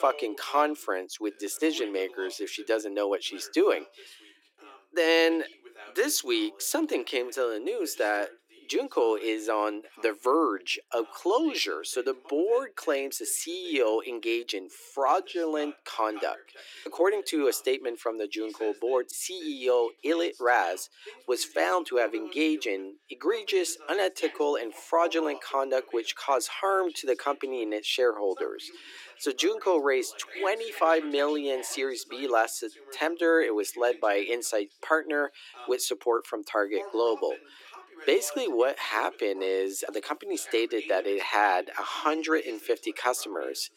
conference with decision makers if she doesn't know what she's doing. Yeah. Then this week something came to the news that Junko is on the verge of closure so the board claims the CEO engaged in fraudulent conduct according to a statement from the Junco board CEO Ilit Raz was found to have engaged in egregious unethical and fraudulent conduct which caused harm to the company and its shareholders so Junco raised 25 million series B last September it was led by Insight Partner with support from Target Global Basically, what happened is the company stated that it had 150 customers.